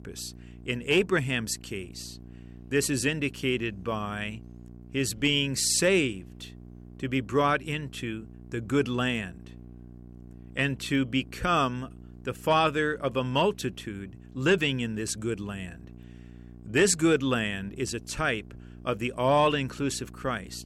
In Abraham's case, this is indicated by his being saved to be brought into the good land and to become the father of a multitude living in this good land this good land is a type of the all-inclusive